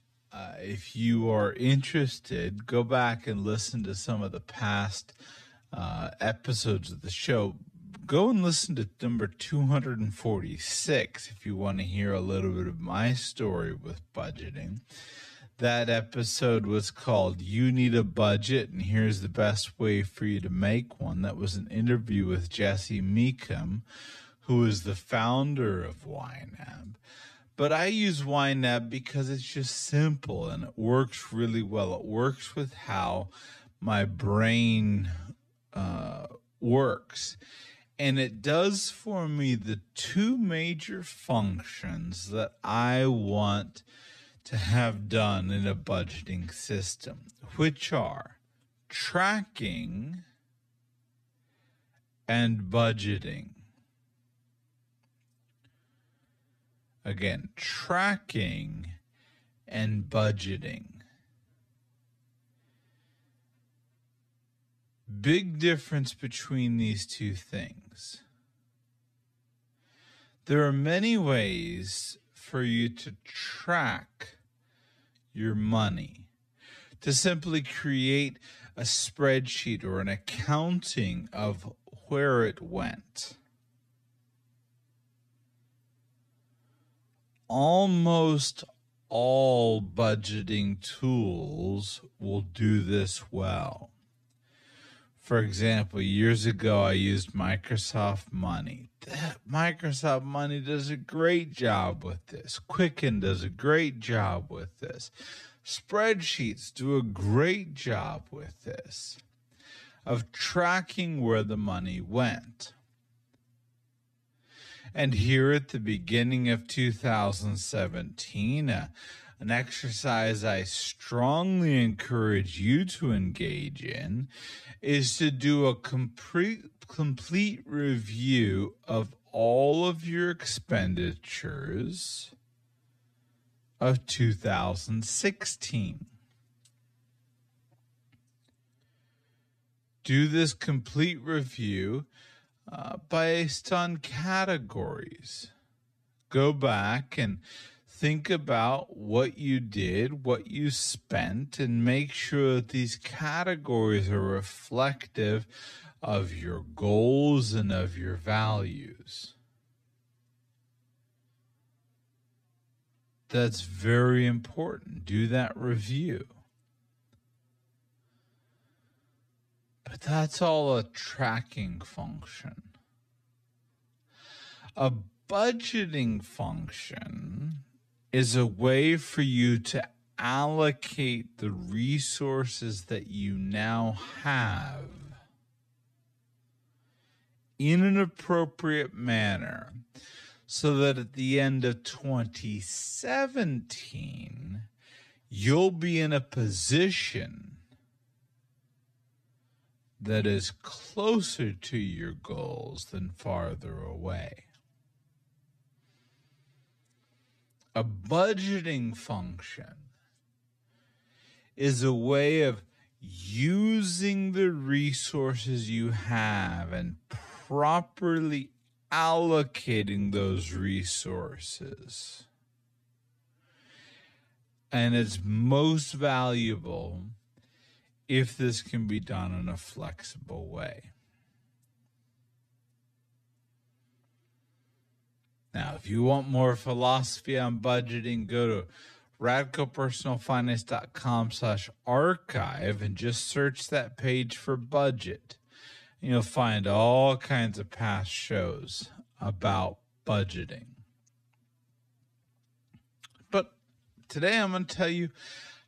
Uh, if you are interested go back and listen to some of the past uh, episodes of the show go and listen to number 246 if you want to hear a little bit of my story with budgeting that episode was called you need a budget and here's the best way for you to make one that was an interview with jesse Meekham, who is the founder of winab but i use winab because it's just simple and it works really well it works with how my brain uh, works, and it does for me the two major functions that i want to have done in a budgeting system, which are tracking and budgeting. again, tracking and budgeting. big difference between these two things. there are many ways for you to track your money, to simply create a spreadsheet or an accounting of where it went. almost all budgeting tools will do this well. For example, years ago I used Microsoft Money. Microsoft Money does a great job with this. Quicken does a great job with this. Spreadsheets do a great job with this of tracking where the money went. And here at the beginning of 2017, a, an exercise I strongly encourage you to engage in is to do a complete, complete review of all of your expenditures of 2016. Do this complete review uh, based on categories. Go back and think about what you did, what you spent, and make sure that these categories are reflective of your goals and of your values. That's very important. Do that review. But that's all a tracking function. A budgeting function is a way for you to allocate the resources that you now have. In an appropriate manner, so that at the end of 2017, you'll be in a position that is closer to your goals than farther away. A budgeting function is a way of using the resources you have and properly allocating those resources. And it's most valuable if this can be done in a flexible way. Now, if you want more philosophy on budgeting, go to RadicalPersonalFinance.com slash archive and just search that page for budget, and you'll find all kinds of past shows about budgeting. But today, I'm going to tell you